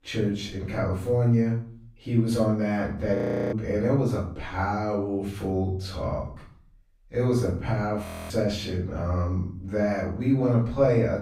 church in California. He was on that that group and it was a powerful talk. It was a powerful session. Um that we wanna play a